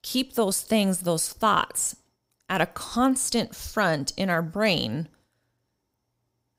keep those things, those thoughts at a constant front in our brain,